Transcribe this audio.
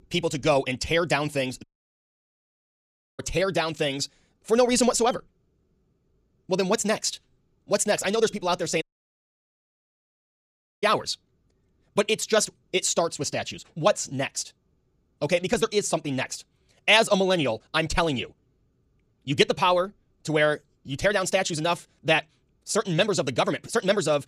people to go and tear down things or tear down things for no reason whatsoever, well, then what's next? What's next? I know there's people out there saying, three hours. But it's just, it starts with statues. What's next? Okay, because there is something next. As a millennial, I'm telling you, you get the power to where you tear down statues enough that certain members of the government, certain members of